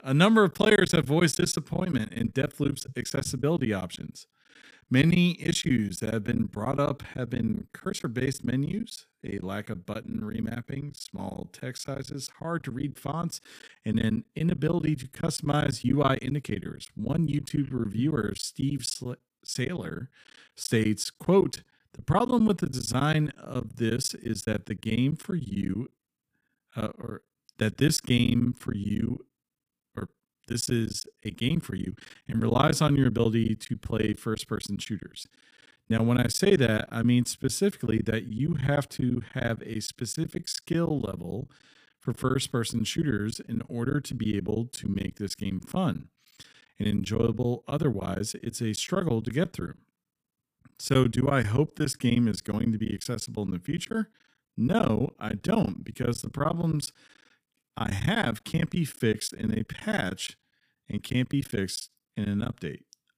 A number of players have voiced disappointment in Deathloop's accessibility options. Many issues that have been brought up have been cursor-based menus, a lack of button remapping, small text sizes, hard to read fonts, and an inability to customize UI indicators. One YouTube reviewer, Steve Sailor, states, "Quote the problem with the design of this is that the game for you, uh, or." That this game for you, or this is a game for you, and relies on your ability to play first person shooters. Now, when I say that, I mean specifically that you have to have a specific skill level for first person shooters in order to be able to make this game fun and enjoyable. Otherwise, it's a struggle to get through. So, do I hope this game is going to be accessible in the future? No, I don't, because the problems. I have can't be fixed in a patch and can't be fixed in an update.